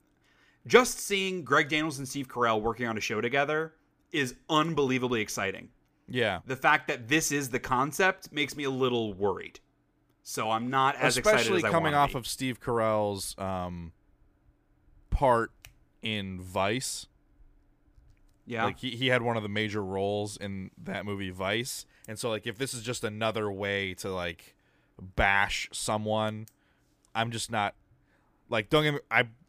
just seeing Greg Daniels and Steve Carell working on a show together is unbelievably exciting. Yeah, the fact that this is the concept makes me a little worried. So I'm not as especially excited as coming I want off to be. of Steve Carell's um, part in vice yeah like, he, he had one of the major roles in that movie vice and so like if this is just another way to like bash someone i'm just not like don't give me, i